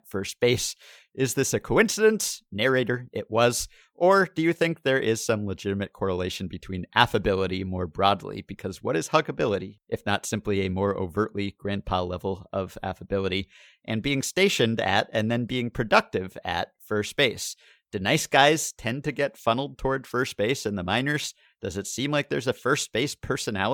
first base, is this a coincidence? Narrator, it was. Or do you think there is some legitimate correlation between affability more broadly? Because what is huggability, if not simply a more overtly grandpa level of affability, and being stationed at and then being productive at first base? The nice guys tend to get funneled toward first base in the minors. Does it seem like there's a first base